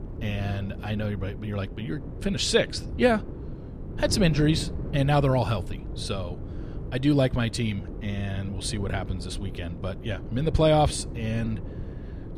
And I know you're right, but you're like, but you're finished sixth. Yeah. Had some injuries. And now they're all healthy. So I do like my team. And we'll see what happens this weekend. But yeah, I'm in the playoffs and